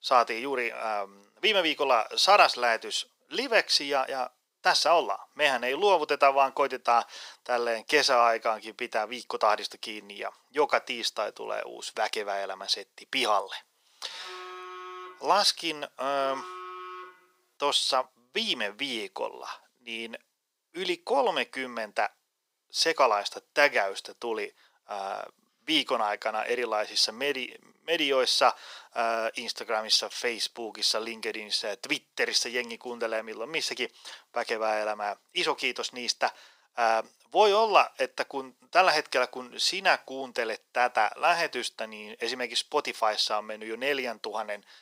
saatiin juuri ähm, viime viikolla sadas lähetys liveksi ja, ja tässä ollaan. Mehän ei luovuteta, vaan koitetaan tälleen kesäaikaankin pitää viikkotahdista kiinni ja joka tiistai tulee uusi Väkevä elämä-setti pihalle. Laskin äh, tuossa viime viikolla, niin yli 30 sekalaista tägäystä tuli äh, viikon aikana erilaisissa medi- medioissa, äh, Instagramissa, Facebookissa, LinkedInissä, ja Twitterissä jengi kuuntelee milloin missäkin väkevää elämää. Iso kiitos niistä. Äh, voi olla, että kun tällä hetkellä kun sinä kuuntelet tätä lähetystä, niin esimerkiksi Spotifyssa on mennyt jo 4000